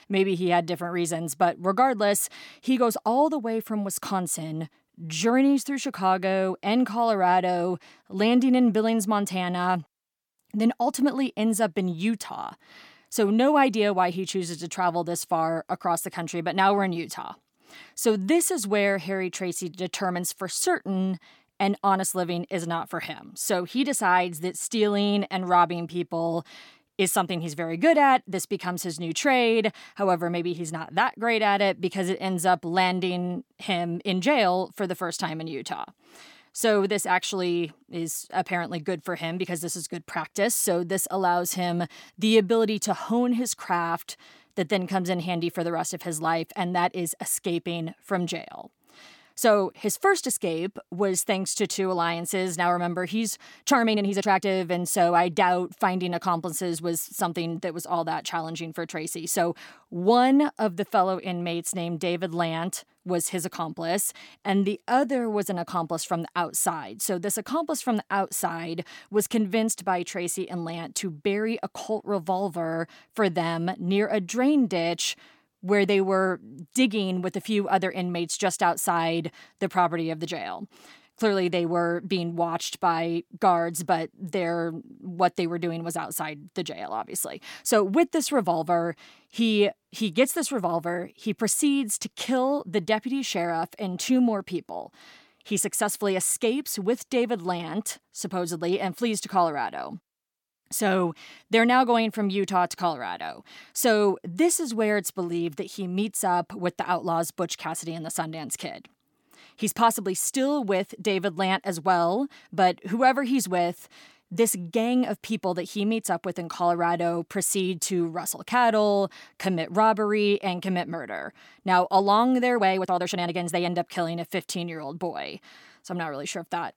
maybe he had different reasons but regardless he goes all the way from wisconsin journeys through chicago and colorado landing in billings montana and then ultimately ends up in utah so no idea why he chooses to travel this far across the country but now we're in utah so this is where harry tracy determines for certain an honest living is not for him so he decides that stealing and robbing people is something he's very good at. This becomes his new trade. However, maybe he's not that great at it because it ends up landing him in jail for the first time in Utah. So, this actually is apparently good for him because this is good practice. So, this allows him the ability to hone his craft that then comes in handy for the rest of his life, and that is escaping from jail. So his first escape was thanks to two alliances. Now remember he's charming and he's attractive and so I doubt finding accomplices was something that was all that challenging for Tracy. So one of the fellow inmates named David Lant was his accomplice and the other was an accomplice from the outside. So this accomplice from the outside was convinced by Tracy and Lant to bury a Colt revolver for them near a drain ditch. Where they were digging with a few other inmates just outside the property of the jail. Clearly, they were being watched by guards, but what they were doing was outside the jail, obviously. So, with this revolver, he, he gets this revolver. He proceeds to kill the deputy sheriff and two more people. He successfully escapes with David Lant, supposedly, and flees to Colorado. So they're now going from Utah to Colorado. So this is where it's believed that he meets up with the outlaws Butch Cassidy and the Sundance Kid. He's possibly still with David Lant as well, but whoever he's with, this gang of people that he meets up with in Colorado proceed to rustle cattle, commit robbery, and commit murder. Now, along their way with all their shenanigans, they end up killing a 15-year-old boy. So I'm not really sure if that